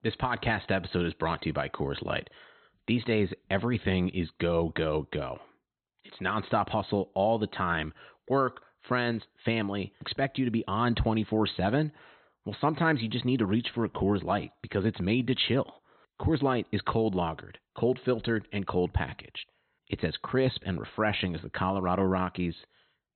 This podcast episode is brought to you by Coors Light. These days, everything is go, go, go. It's nonstop hustle all the time. Work, friends, family expect you to be on 24 7. Well, sometimes you just need to reach for a Coors Light because it's made to chill. Coors Light is cold lagered, cold filtered, and cold packaged. It's as crisp and refreshing as the Colorado Rockies.